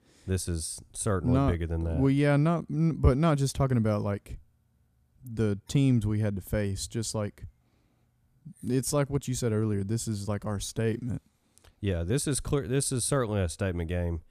This is certainly not, bigger than that. Well, yeah, not, but not just talking about like the teams we had to face. Just like it's like what you said earlier. This is like our statement. Yeah, this is clear. This is certainly a statement game.